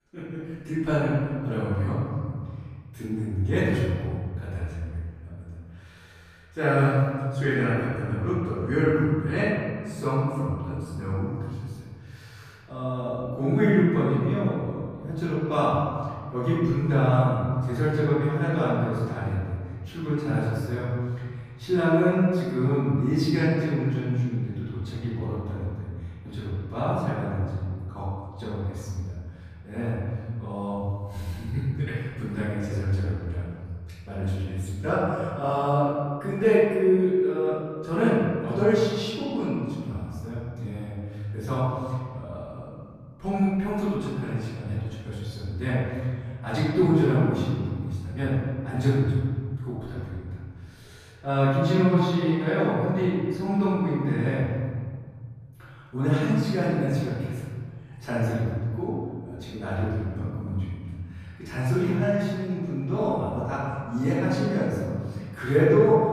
들판을 바라보며 듣는 게더 좋을 것 같다는 생각을 합니다. 자, 스웨덴 아카펠라 그룹 더리얼 그룹의 "Song from the Snow" 들으셨어요. 어, 0916번님이요, 어, 현철 오빠, 여기 분당 제설 작업이 하나도 안 되어서 난리인데 출근 잘하셨어요. 신랑은 지금 4 시간째 운전 중인데도 도착이 멀었다는데 현철 오빠 잘갔는지 걱. 정했습니다. 네, 어, 분당의 재설 작업이라 말을 줄이겠습니다. 어근데그 어, 저는 8시 15분쯤 나왔어요. 네, 그래서 어, 평, 평소 도착하는 시간에 도착할 수 있었는데 아직도 운전하고 계시는 분이 계시다면 안전 운전 꼭 부탁드립니다. 어, 김진호 씨가요. 현대 성동구인데 오늘 한 시간이나 지각해서. 잔소리 듣고 지금 라디오 들으며 근무 중입니다. 그 잔소리 하시는 분도 아마 다 이해하시면서 그래도